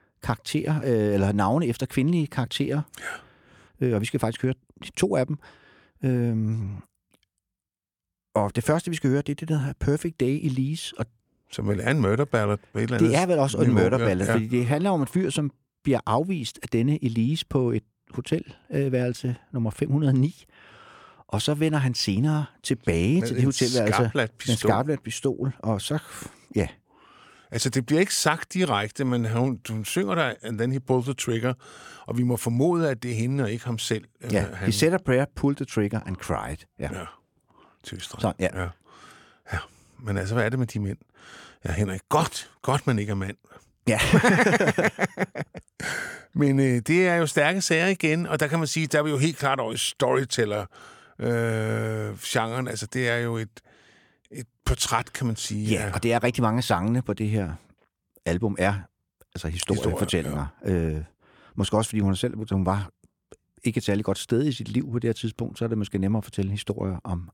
karakter eller navne efter kvindelige karakterer, ja. og vi skal faktisk høre to af dem. Og det første, vi skal høre, det er det der hedder Perfect Day Elise. Og som vel er en mørderballet? Det andet er vel også en mørderballet, fordi ja. det handler om et fyr, som bliver afvist af denne Elise på et hotelværelse, nummer 509. Og så vender han senere tilbage med til det hotelværelse. Med en skablad pistol. og så... Ja. Altså, det bliver ikke sagt direkte, men hun synger der. and then he pulled the trigger. Og vi må formode, at det er hende, og ikke ham selv. Ja, han... sætter prayer, pulled the trigger, and cried, ja. ja tysk så ja. ja ja men altså hvad er det med de mænd ja Henrik, godt godt man ikke er mand ja men øh, det er jo stærke sager igen og der kan man sige der er vi jo helt klart også storyteller øh, genren altså det er jo et et portræt kan man sige ja, ja og det er rigtig mange sangene på det her album er altså historiefortællere Historie, ja. øh, måske også fordi hun selv, hun var ikke et særligt godt sted i sit liv på det her tidspunkt, så er det måske nemmere at fortælle historier om